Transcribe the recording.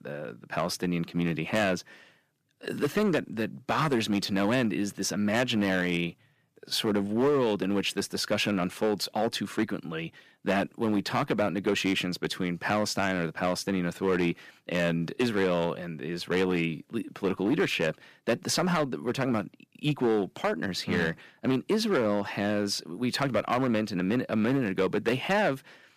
the Palestinian community has. The thing that that bothers me to no end is this imaginary. Sort of world in which this discussion unfolds all too frequently. That when we talk about negotiations between Palestine or the Palestinian Authority and Israel and the Israeli le- political leadership, that somehow we're talking about equal partners here. Mm-hmm. I mean, Israel has. We talked about armament in a minute a minute ago, but they have,